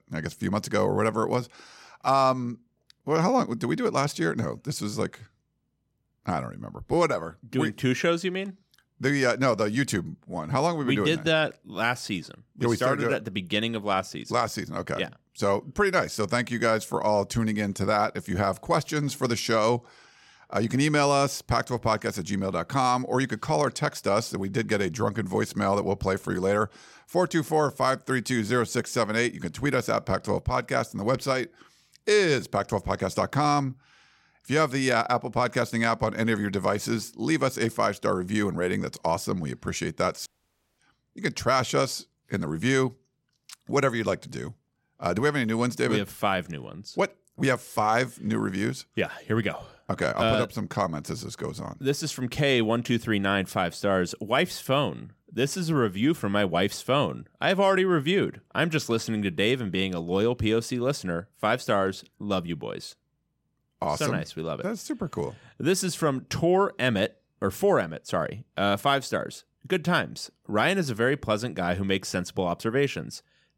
I guess, a few months ago or whatever it was. Um well how long did we do it last year? No, this was like I don't remember. But whatever. Doing we, two shows, you mean? The uh, no, the YouTube one. How long have we been? We doing did that? that last season. We, yeah, we started, started at the beginning of last season. Last season. Okay. Yeah. So pretty nice. So thank you guys for all tuning in to that. If you have questions for the show, uh, you can email us, pack twelve podcast at gmail.com, or you could call or text us, and we did get a drunken voicemail that we'll play for you later. 424-532-0678. You can tweet us at Pac Twelve Podcast, and the website is Pac Twelve Podcast.com. If you have the uh, Apple Podcasting app on any of your devices, leave us a five star review and rating. That's awesome. We appreciate that so You can trash us in the review, whatever you'd like to do. Uh, do we have any new ones, David? We have five new ones. What? We have five new reviews. Yeah, here we go. Okay, I'll put uh, up some comments as this goes on. This is from K one two three nine five stars. Wife's phone. This is a review from my wife's phone. I have already reviewed. I'm just listening to Dave and being a loyal POC listener. Five stars. Love you, boys. Awesome. So nice. We love it. That's super cool. This is from Tor Emmett, or for Emmett, sorry. Uh, five stars. Good times. Ryan is a very pleasant guy who makes sensible observations.